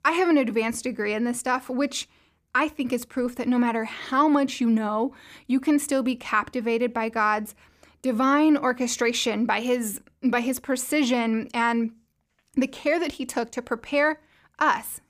i have an advanced degree in this stuff which i think is proof that no matter how much you know you can still be captivated by god's divine orchestration by his by his precision and the care that he took to prepare us